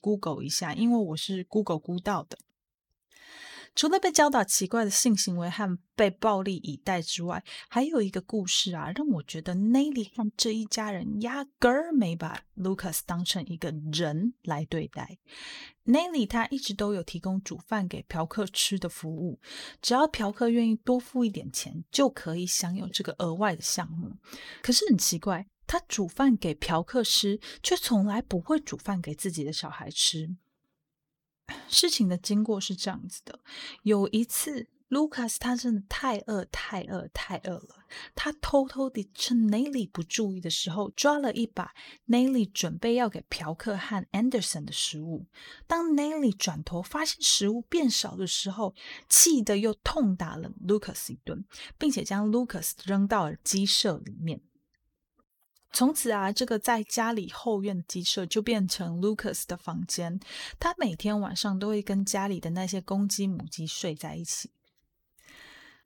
Google 一下，因为我是 Google 孤岛的。除了被教导奇怪的性行为和被暴力以待之外，还有一个故事啊，让我觉得内莉和这一家人压根儿没把卢卡斯当成一个人来对待。内莉他一直都有提供煮饭给嫖客吃的服务，只要嫖客愿意多付一点钱，就可以享有这个额外的项目。可是很奇怪，他煮饭给嫖客吃，却从来不会煮饭给自己的小孩吃。事情的经过是这样子的：有一次，Lucas 他真的太饿太饿太饿了，他偷偷地趁 Nelly 不注意的时候抓了一把 Nelly 准备要给嫖客和 Anderson 的食物。当 Nelly 转头发现食物变少的时候，气得又痛打了 Lucas 一顿，并且将 Lucas 扔到了鸡舍里面。从此啊，这个在家里后院的鸡舍就变成 Lucas 的房间。他每天晚上都会跟家里的那些公鸡、母鸡睡在一起